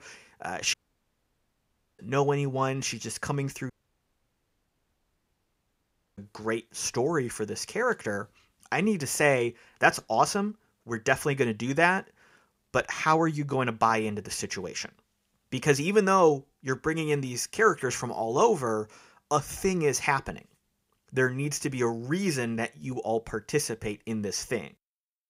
uh, she's doesn't know anyone, she's just coming through a great story for this character, I need to say, That's awesome. We're definitely going to do that but how are you going to buy into the situation because even though you're bringing in these characters from all over a thing is happening there needs to be a reason that you all participate in this thing